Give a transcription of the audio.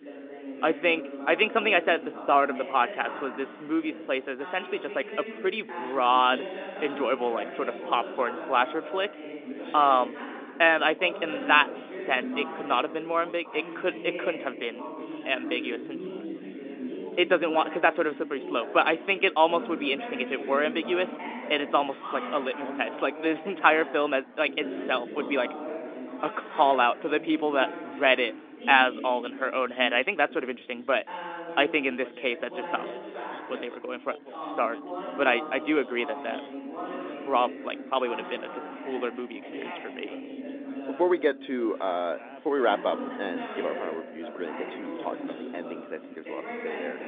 I think I think something I said at the start of the podcast was this movie's place is essentially just like a pretty broad enjoyable like sort of popcorn slasher flick um and I think in that sense it could not have been more ambiguous it could it couldn't have been ambiguous since it doesn't want because that's sort of a slippery slope. But I think it almost would be interesting if it were ambiguous, and it's almost like a litmus test. Like this entire film, as, like itself, would be like a call out to the people that read it as all in her own head. I think that's sort of interesting. But I think in this case, that's just not what they were going for at the start. But I, I do agree that that prob like probably would have been like a cooler movie experience for me. Before we get to uh, before we wrap up and give our final reviews, we're going to get to talking about the ending because I think there's a lot to say there.